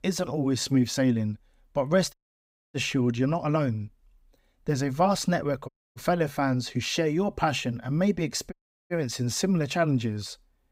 isn't always smooth sailing. But rest assured you're not alone. There's a vast network of fellow fans who share your passion and may be experiencing similar challenges.